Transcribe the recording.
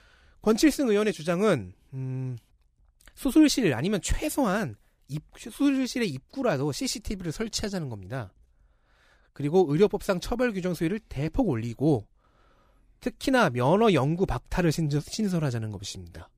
권칠승 의원의 주장은, 음, 수술실, 아니면 최소한 입, 수술실의 입구라도 CCTV를 설치하자는 겁니다. 그리고 의료법상 처벌 규정 수위를 대폭 올리고, 특히나 면허 연구 박탈을 신조, 신설하자는 것입니다.